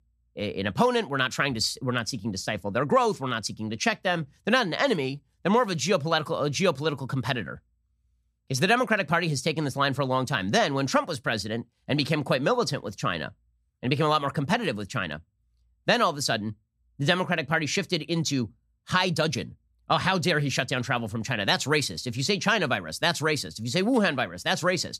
an opponent. We're not trying to, we're not seeking to stifle their growth. We're not seeking to check them. They're not an enemy. They're more of a geopolitical, a geopolitical competitor. As the Democratic Party has taken this line for a long time. Then, when Trump was president and became quite militant with China and became a lot more competitive with China, then all of a sudden the Democratic Party shifted into high dudgeon. Oh, how dare he shut down travel from China? That's racist. If you say China virus, that's racist. If you say Wuhan virus, that's